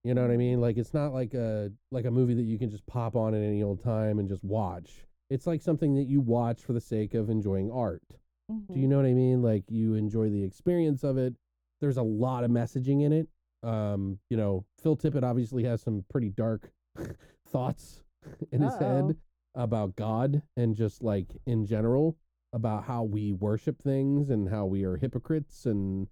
You know what I mean? Like it's not like a like a movie that you can just pop on at any old time and just watch. It's like something that you watch for the sake of enjoying art. Mm-hmm. Do you know what I mean? Like you enjoy the experience of it. There's a lot of messaging in it. Um, you know, Phil Tippett obviously has some pretty dark thoughts in his Uh-oh. head about God and just like in general about how we worship things and how we are hypocrites and